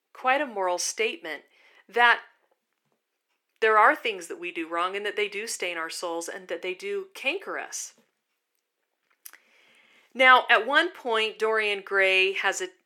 quite a moral statement that there are things that we do wrong and that they do stain our souls and that they do canker us. Now, at one point, Dorian Gray has